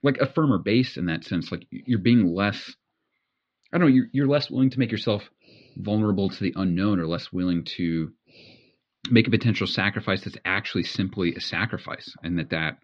like a firmer base in that sense like you're being less i don't know you' you're less willing to make yourself vulnerable to the unknown or less willing to make a potential sacrifice that's actually simply a sacrifice and that that